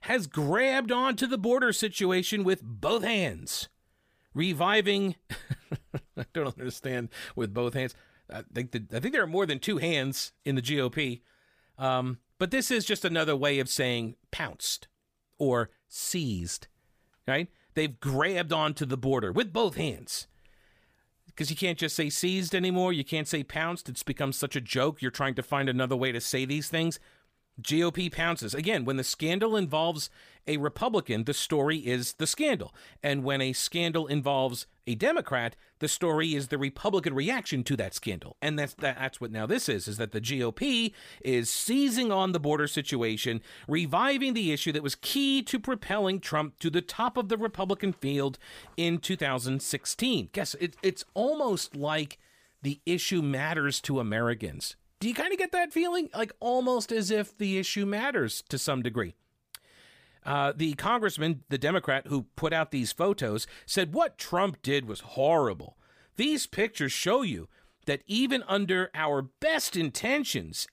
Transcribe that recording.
has grabbed onto the border situation with both hands, reviving. I don't understand with both hands. I think, the, I think there are more than two hands in the GOP. Um, but this is just another way of saying pounced or seized, right? They've grabbed onto the border with both hands. Because you can't just say seized anymore. You can't say pounced. It's become such a joke. You're trying to find another way to say these things. GOP pounces again when the scandal involves a Republican. The story is the scandal, and when a scandal involves a Democrat, the story is the Republican reaction to that scandal. And that's that, that's what now this is, is that the GOP is seizing on the border situation, reviving the issue that was key to propelling Trump to the top of the Republican field in 2016. Guess it, it's almost like the issue matters to Americans. Do you kind of get that feeling? Like almost as if the issue matters to some degree. Uh, the congressman, the Democrat who put out these photos said, What Trump did was horrible. These pictures show you that even under our best intentions,